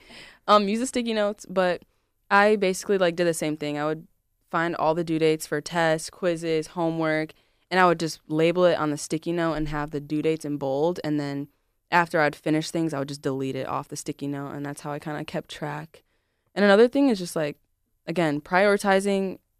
Um, use the sticky notes, but I basically like did the same thing. I would find all the due dates for tests, quizzes, homework, and I would just label it on the sticky note and have the due dates in bold. And then after I'd finished things, I would just delete it off the sticky note, and that's how I kind of kept track. And another thing is just like again prioritizing